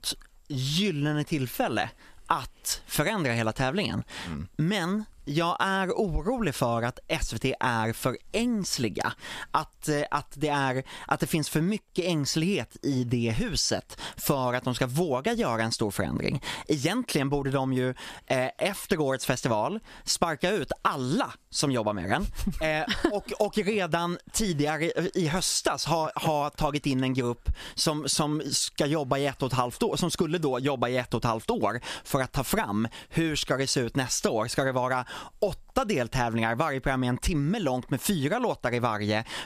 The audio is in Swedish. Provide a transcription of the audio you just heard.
gyllene tillfälle att förändra hela tävlingen. Mm. Men jag är orolig för att SVT är för ängsliga. Att, att, det är, att det finns för mycket ängslighet i det huset för att de ska våga göra en stor förändring. Egentligen borde de ju eh, efter årets festival sparka ut alla som jobbar med den. Eh, och, och redan tidigare i höstas har, har tagit in en grupp som, som ska jobba i ett och ett halvt år, som skulle då jobba i ett och ett halvt år för att ta fram hur ska det se ut nästa år, ska det vara åtta deltävlingar, varje program är en timme långt med fyra låtar i varje.